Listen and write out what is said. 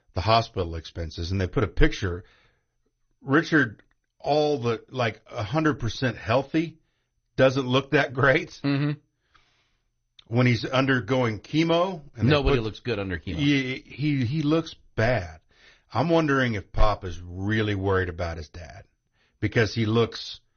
the hospital expenses. And they put a picture. Richard all the like a hundred percent healthy doesn't look that great mm-hmm. when he's undergoing chemo. and Nobody put, looks good under chemo. He, he, he looks bad. I'm wondering if pop is really worried about his dad because he looks